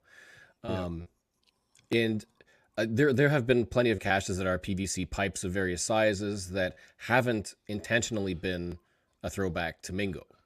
um, yeah. and uh, there there have been plenty of caches that are PVC pipes of various sizes that haven't intentionally been a throwback to Mingo.